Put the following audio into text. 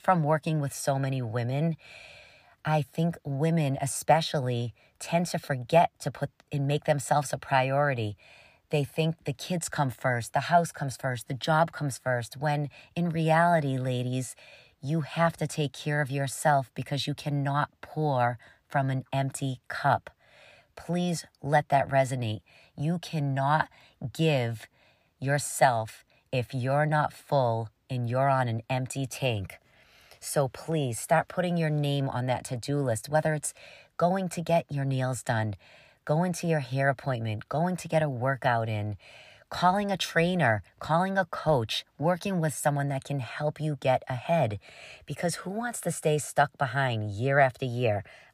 from working with so many women, I think women especially tend to forget to put and make themselves a priority. They think the kids come first, the house comes first, the job comes first. When in reality, ladies, you have to take care of yourself because you cannot pour from an empty cup. Please let that resonate. You cannot give yourself if you're not full and you're on an empty tank. So please start putting your name on that to do list, whether it's going to get your nails done, going to your hair appointment, going to get a workout in. Calling a trainer, calling a coach, working with someone that can help you get ahead. Because who wants to stay stuck behind year after year?